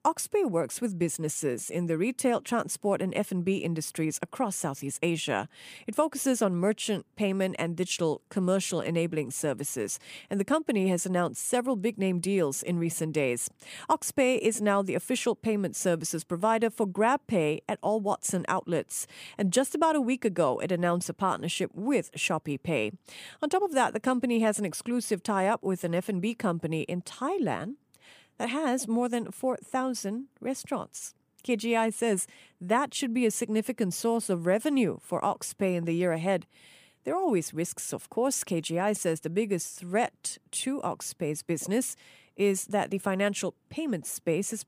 Oxpay works with businesses in the retail, transport and F&B industries across Southeast Asia. It focuses on merchant, payment and digital commercial enabling services. And the company has announced several big-name deals in recent days. Oxpay is now the official payment services provider for GrabPay at all Watson outlets. And just about a week ago, it announced a partnership with Shopee Pay. On top of that, the company has an exclusive tie-up with an f B Company in Thailand that has more than 4,000 restaurants. KGI says that should be a significant source of revenue for OxPay in the year ahead. There are always risks, of course. KGI says the biggest threat to OxPay's business is that the financial payment space is